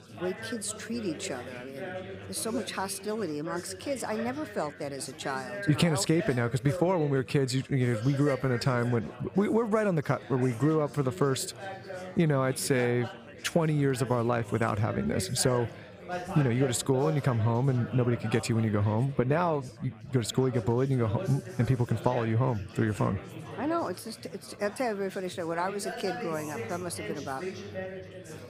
way kids treat each other. I mean, there's so much hostility amongst kids. I never felt that as a child. You, you know? can't I'll, escape it now because before when we were kids, you, you know, we grew up in a time when we are right on the cut, where we grew up for the first, you know, I'd say, twenty years of our life without having this. And so, you know, you go to school and you come home and nobody could get to you when you go home. But now you go to school, you get bullied and you go home and people can follow you home through your phone. I know. It's just it's I'll tell you a very funny story. When I was a kid growing up, I must have been about